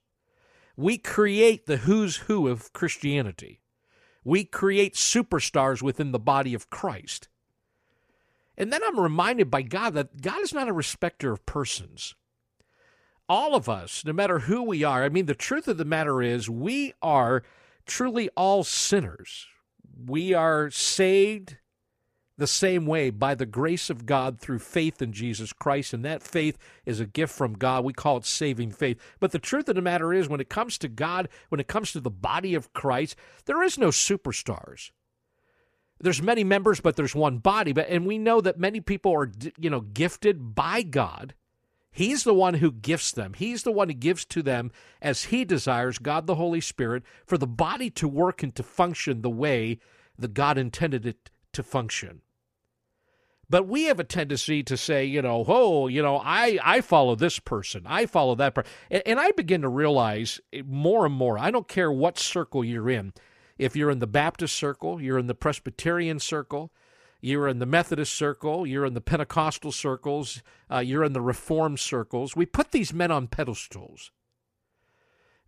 We create the who's who of Christianity. We create superstars within the body of Christ. And then I'm reminded by God that God is not a respecter of persons. All of us, no matter who we are, I mean, the truth of the matter is we are truly all sinners, we are saved the same way by the grace of god through faith in jesus christ and that faith is a gift from god we call it saving faith but the truth of the matter is when it comes to god when it comes to the body of christ there is no superstars there's many members but there's one body but and we know that many people are you know gifted by god he's the one who gifts them he's the one who gives to them as he desires god the holy spirit for the body to work and to function the way that god intended it To function, but we have a tendency to say, you know, oh, you know, I I follow this person, I follow that person, and and I begin to realize more and more. I don't care what circle you're in, if you're in the Baptist circle, you're in the Presbyterian circle, you're in the Methodist circle, you're in the Pentecostal circles, uh, you're in the Reformed circles. We put these men on pedestals.